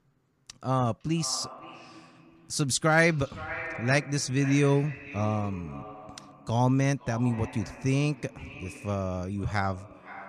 please subscribe, like this video, um comment, tell me what you think if uh, you have